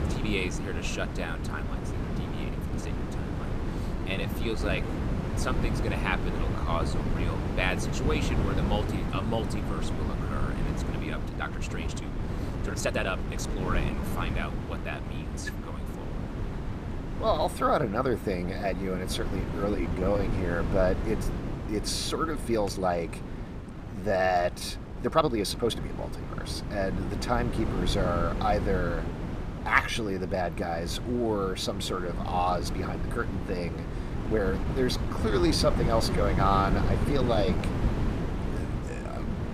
TVA is here to shut down timelines that are deviating from the sacred timeline. And it feels like something's going to happen that'll cause a real bad situation where the multi a multiverse will occur and it's going to be up to Doctor Strange to sort of set that up, explore it and find out what that means going forward. Well, I'll throw out another thing at you and it's certainly early going here, but it's it sort of feels like that there probably is supposed to be a multiverse and the timekeepers are either Actually, the bad guys, or some sort of Oz behind the curtain thing where there's clearly something else going on. I feel like, uh,